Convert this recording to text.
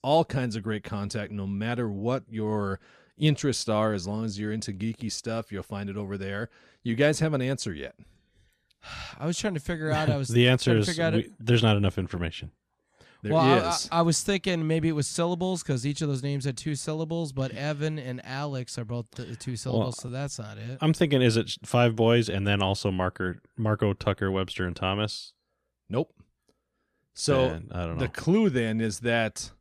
all kinds of great content no matter what your interests are as long as you're into geeky stuff you'll find it over there you guys have an answer yet i was trying to figure out i was the, the answer is we, it. there's not enough information there well, I, I, I was thinking maybe it was syllables cuz each of those names had two syllables, but Evan and Alex are both t- two syllables, well, so that's not it. I'm thinking is it five boys and then also Marker, Marco, Tucker, Webster, and Thomas? Nope. So, I don't know. the clue then is that